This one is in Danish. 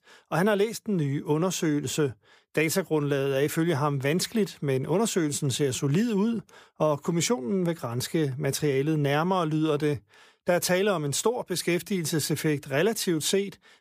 og han har læst den nye undersøgelse. Datagrundlaget er ifølge ham vanskeligt, men undersøgelsen ser solid ud, og kommissionen vil granske materialet nærmere og lyder det. Der er tale om en stor beskæftigelseseffekt relativt set